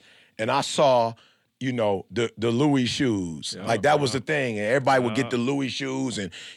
and I saw, you know, the the Louis shoes. Yeah, like that bro. was the thing. and Everybody yeah. would get the Louis shoes and,